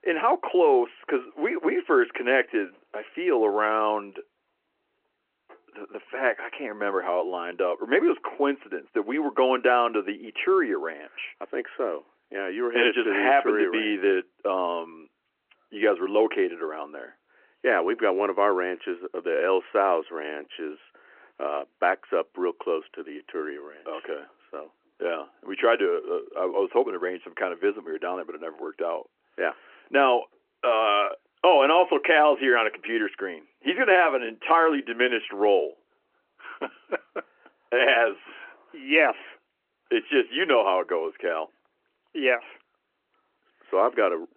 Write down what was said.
and how close? because we, we first connected, i feel around the, the fact i can't remember how it lined up, or maybe it was coincidence that we were going down to the Eteria ranch. i think so. yeah, you were and it just to the happened Eturia to be ranch. that um, you guys were located around there. Yeah, we've got one of our ranches, the El Sal's ranches, uh, backs up real close to the Eteria ranch. Okay, so yeah, and we tried to. Uh, I was hoping to arrange some kind of visit. We were down there, but it never worked out. Yeah. Now, uh, oh, and also, Cal's here on a computer screen. He's going to have an entirely diminished role. as yes, it's just you know how it goes, Cal. Yes. So I've got a.